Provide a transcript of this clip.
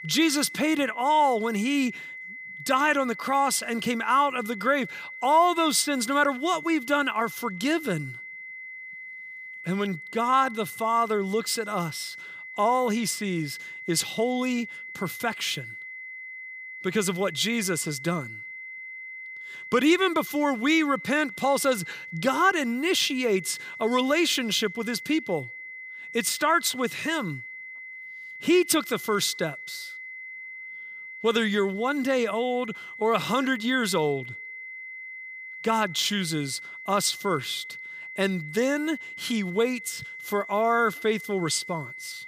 Jesus paid it all when He Died on the cross and came out of the grave. All those sins, no matter what we've done, are forgiven. And when God the Father looks at us, all he sees is holy perfection because of what Jesus has done. But even before we repent, Paul says, God initiates a relationship with his people. It starts with him, he took the first steps. Whether you're one day old or a hundred years old, God chooses us first and then he waits for our faithful response.